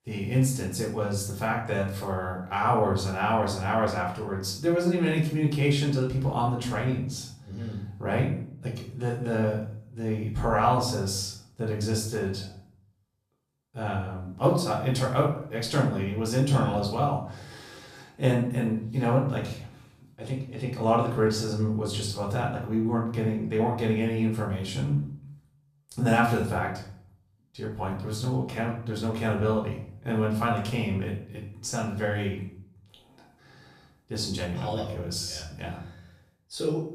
The instance it was the fact that for hours and hours and hours afterwards there wasn't even any communication to the people on the trains, mm-hmm. right? Like the the the paralysis that existed um, outside, inter, out, externally it was internal yeah. as well, and and you know what? Like, I think I think a lot of the criticism was just about that. Like we weren't getting they weren't getting any information, and then after the fact, to your point, there was no account, There's no accountability. And when it finally came, it, it sounded very disingenuous. Apollo, like it was, yeah. yeah. So